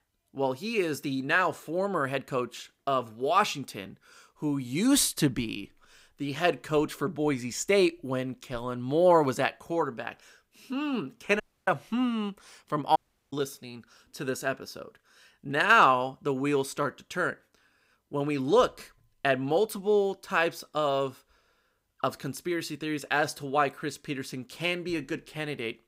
Well, he is the now former head coach of Washington who used to be. The head coach for Boise State when Kellen Moore was at quarterback. Hmm, can a hmm from all listening to this episode? Now the wheels start to turn. When we look at multiple types of, of conspiracy theories as to why Chris Peterson can be a good candidate